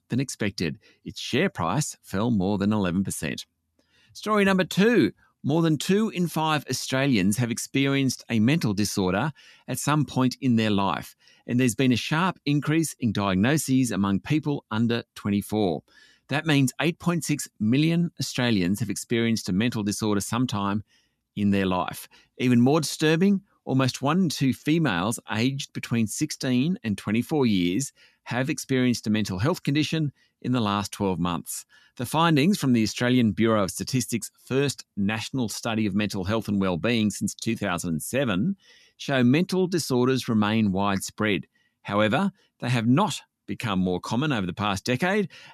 than expected. Its share price fell more than 11%. Story number two More than two in five Australians have experienced a mental disorder at some point in their life, and there's been a sharp increase in diagnoses among people under 24 that means 8.6 million australians have experienced a mental disorder sometime in their life even more disturbing almost one in two females aged between 16 and 24 years have experienced a mental health condition in the last 12 months the findings from the australian bureau of statistics first national study of mental health and well-being since 2007 show mental disorders remain widespread however they have not Become more common over the past decade